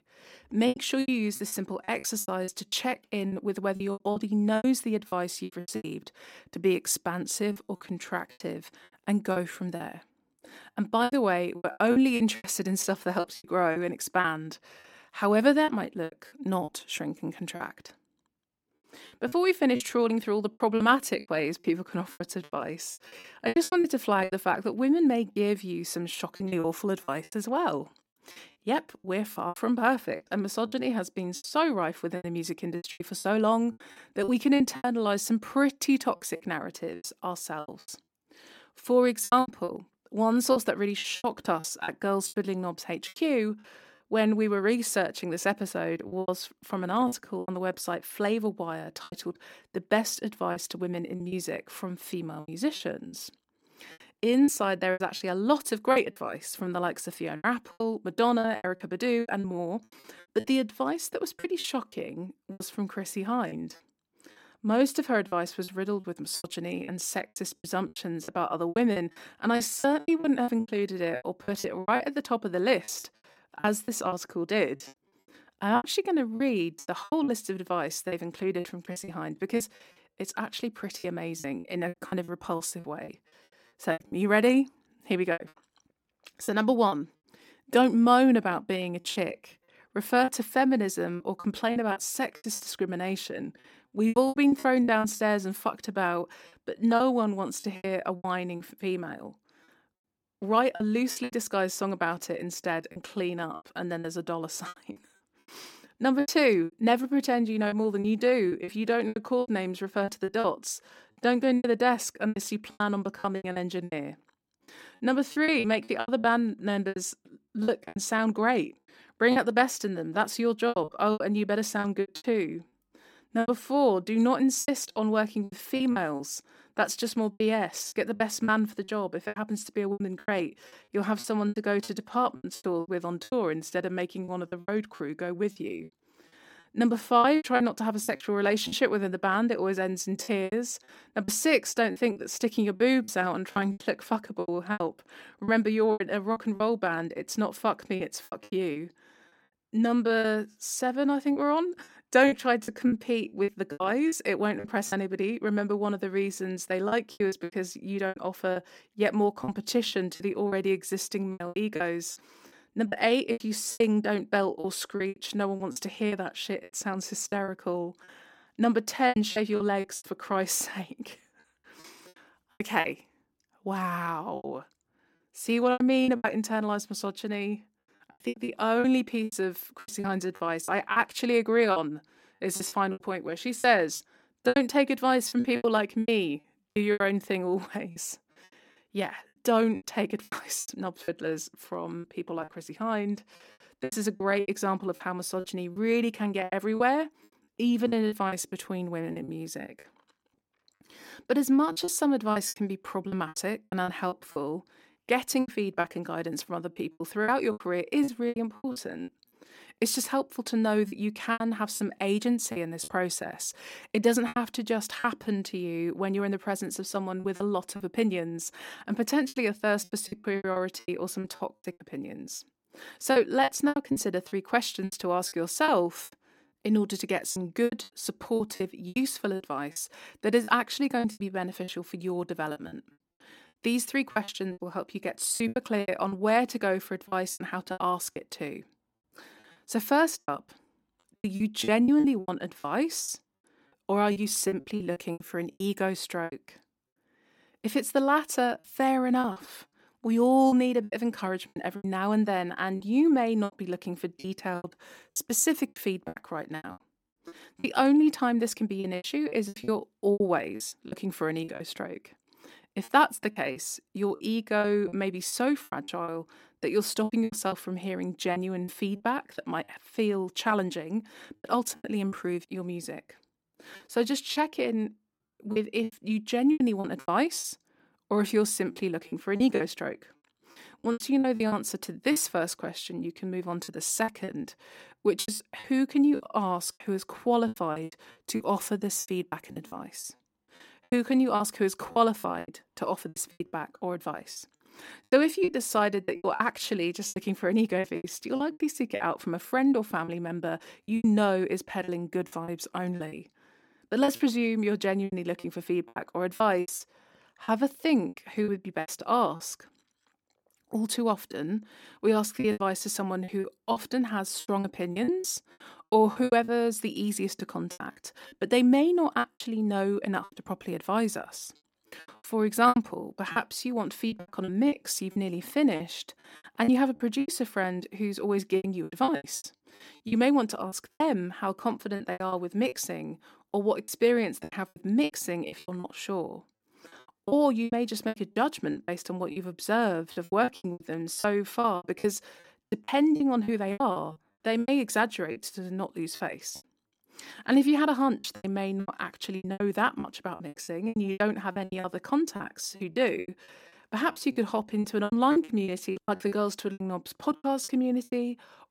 make sure you use this simple exercise to check in with whether your body knows the advice you've received to be expansive or contractive and go from there and by the way we're only interested in stuff that helps you grow and expand however that might look not shrink and contract before we finish trawling through all the problematic ways people can offer us advice, I just wanted to flag the fact that women may give you some shockingly awful advice as well. Yep, we're far from perfect, and misogyny has been so rife within the music industry for so long that we can internalize some pretty toxic narratives ourselves. For example, one source that really shocked us at Girls Twiddling Knobs HQ. When we were researching this episode, was from an article on the website Flavour titled The Best Advice to Women in Music from Female Musicians. Inside, there is actually a lot of great advice from the likes of Fiona Apple, Madonna, Erica Badu, and more. But the advice that was pretty shocking was from Chrissy Hind. Most of her advice was riddled with misogyny and sexist presumptions about other women, and I certainly wouldn't have included it or put it right at the top of the list. As this article did, I'm actually going to read the whole list of advice they've included from Prissy Hind, because it's actually pretty amazing, in a kind of repulsive way. So you ready? Here we go. So number one: don't moan about being a chick. Refer to feminism or complain about sexist discrimination. We've all been thrown downstairs and fucked about, but no one wants to hear a whining female. Write a loosely disguised song about it instead and clean up, and then there's a dollar sign. Number two, never pretend you know more than you do. If you don't know chord names, refer to the dots. Don't go near the desk unless you plan on becoming an engineer. Number three, make the other band members look and sound great. Bring out the best in them, that's your job. Oh, and you better sound good too. Number four, do not insist on working with females. That's just more BS. Get the best man for the job. If it happens to be a woman, great. You'll have someone to go to department stores with on tour instead of making one of the road crew go with you. Number five, try not to have a sexual relationship within the band. It always ends in tears. Number six, don't think that sticking your boobs out and trying to look fuckable will help. Remember, you're in a rock and roll band. It's not fuck me, it's fuck you. Number seven, I think we're on. Don't try to compete with the guys. It won't impress anybody. Remember, one of the reasons they like you is because you don't offer yet more competition to the already existing male egos. Number eight, if you sing, don't belt or screech. No one wants to hear that shit. It sounds hysterical. Number 10, shave your legs for Christ's sake. okay. Wow. See what I mean about internalized misogyny? I think the only piece of Chrissy Hind's advice I actually agree on is this final point where she says, Don't take advice from people like me, do your own thing always. Yeah, don't take advice, knob twiddlers, from people like Chrissy Hind. This is a great example of how misogyny really can get everywhere, even in advice between women in music. But as much as some advice can be problematic and unhelpful, Getting feedback and guidance from other people throughout your career is really important. It's just helpful to know that you can have some agency in this process. It doesn't have to just happen to you when you're in the presence of someone with a lot of opinions and potentially a thirst for superiority or some toxic opinions. So, let's now consider three questions to ask yourself in order to get some good, supportive, useful advice that is actually going to be beneficial for your development. These three questions will help you get super clear on where to go for advice and how to ask it too. So first up, do you genuinely want advice or are you simply looking for an ego stroke? If it's the latter, fair enough. We all need a bit of encouragement every now and then and you may not be looking for detailed specific feedback right now. The only time this can be an issue is if you're always looking for an ego stroke. If that's the case, your ego may be so fragile that you're stopping yourself from hearing genuine feedback that might feel challenging, but ultimately improve your music. So just check in with if you genuinely want advice or if you're simply looking for an ego stroke. Once you know the answer to this first question, you can move on to the second, which is who can you ask who is qualified to offer this feedback and advice? Who can you ask who is qualified to offer this feedback or advice? So, if you decided that you're actually just looking for an ego boost, you'll likely seek it out from a friend or family member you know is peddling good vibes only. But let's presume you're genuinely looking for feedback or advice. Have a think who would be best to ask. All too often, we ask the advice of someone who often has strong opinions. Or whoever's the easiest to contact, but they may not actually know enough to properly advise us. For example, perhaps you want feedback on a mix you've nearly finished, and you have a producer friend who's always giving you advice. You may want to ask them how confident they are with mixing, or what experience they have with mixing if you're not sure. Or you may just make a judgment based on what you've observed of working with them so far, because depending on who they are, they may exaggerate to not lose face. And if you had a hunch they may not actually know that much about mixing and you don't have any other contacts who do, perhaps you could hop into an online community like the Girls Twiddling Knobs podcast community